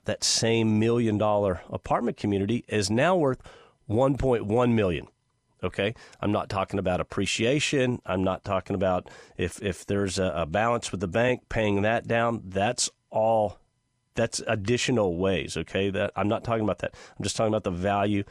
that same million dollar apartment community is now worth 1.1 million. Okay? I'm not talking about appreciation, I'm not talking about if if there's a, a balance with the bank paying that down, that's all that's additional ways, okay? That I'm not talking about that. I'm just talking about the value